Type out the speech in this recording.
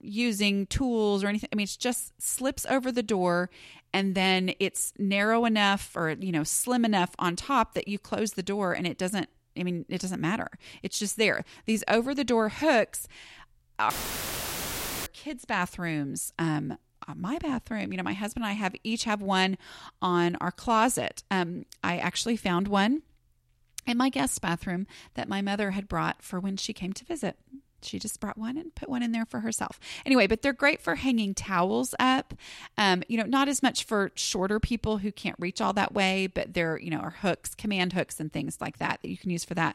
using tools or anything I mean it just slips over the door and then it's narrow enough or you know, slim enough on top that you close the door and it doesn't I mean it doesn't matter. It's just there. These over the door hooks kids bathrooms. Um my bathroom, you know, my husband and I have each have one on our closet. Um I actually found one in my guest bathroom that my mother had brought for when she came to visit. She just brought one and put one in there for herself. Anyway, but they're great for hanging towels up. Um, you know, not as much for shorter people who can't reach all that way, but they're, you know, are hooks, command hooks, and things like that that you can use for that.